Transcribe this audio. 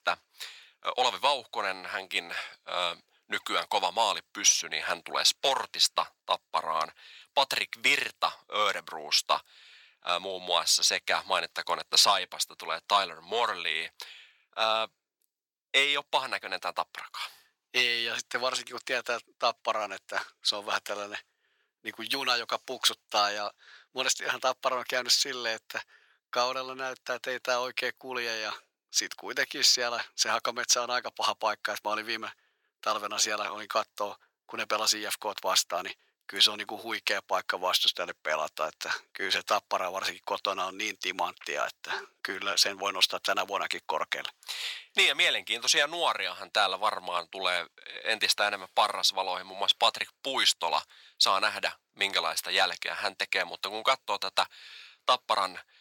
Ää, Olavi Vauhkonen, hänkin. Ää, nykyään kova maalipyssy, niin hän tulee sportista tapparaan. Patrick Virta Örebruusta äh, muun muassa, sekä mainittakoon, että Saipasta tulee Tyler Morley. Äh, ei ole pahan näköinen tämä Ei, ja sitten varsinkin kun tietää tapparaan, että se on vähän tällainen niin kuin juna, joka puksuttaa. Ja monestihan tappara on käynyt silleen, että kaudella näyttää, että ei tämä oikein kulje. Ja sitten kuitenkin siellä se Hakametsä on aika paha paikka, että mä olin viime talvena siellä oli katsoa, kun ne pelasi IFK vastaan, niin Kyllä se on niin huikea paikka vastustajalle pelata, että kyllä se tappara varsinkin kotona on niin timanttia, että kyllä sen voi nostaa tänä vuonnakin korkealle. Niin ja mielenkiintoisia nuoriahan täällä varmaan tulee entistä enemmän parrasvaloihin. Muun muassa Patrik Puistola saa nähdä, minkälaista jälkeä hän tekee, mutta kun katsoo tätä tapparan